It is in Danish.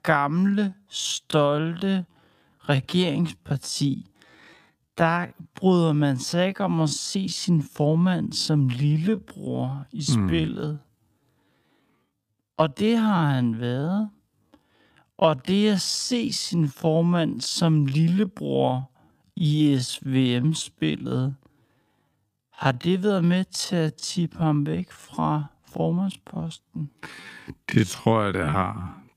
gamle stolte regeringsparti, der bryder man sig ikke om at se sin formand som lillebror i spillet. Mm. Og det har han været. Og det at se sin formand som lillebror i SVM-spillet, har det været med til at tippe ham væk fra formandsposten? Det tror jeg, det har.